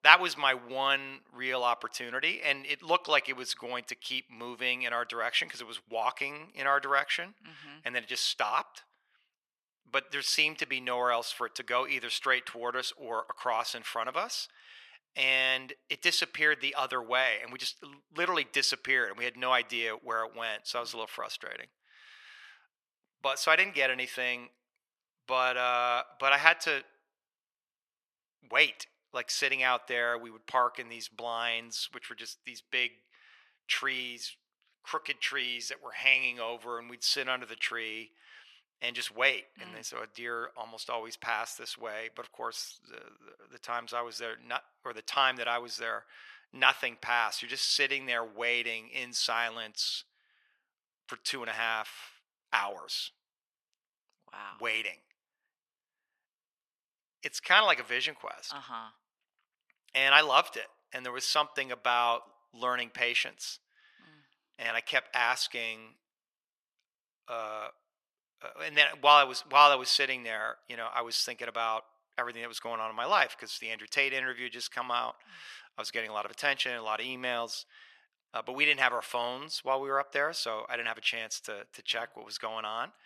that was my one real opportunity, and it looked like it was going to keep moving in our direction because it was walking in our direction, mm-hmm. and then it just stopped. But there seemed to be nowhere else for it to go either straight toward us or across in front of us. And it disappeared the other way. And we just literally disappeared. And we had no idea where it went. So I was a little frustrating. But so I didn't get anything. But uh but I had to wait, like sitting out there, we would park in these blinds, which were just these big trees, crooked trees that were hanging over, and we'd sit under the tree. And just wait. And so a deer almost always passed this way. But of course, the, the, the times I was there, not or the time that I was there, nothing passed. You're just sitting there waiting in silence for two and a half hours. Wow. Waiting. It's kind of like a vision quest. Uh huh. And I loved it. And there was something about learning patience. Mm. And I kept asking, uh, and then while I was while I was sitting there, you know, I was thinking about everything that was going on in my life cuz the Andrew Tate interview had just come out. I was getting a lot of attention, a lot of emails. Uh, but we didn't have our phones while we were up there, so I didn't have a chance to to check what was going on.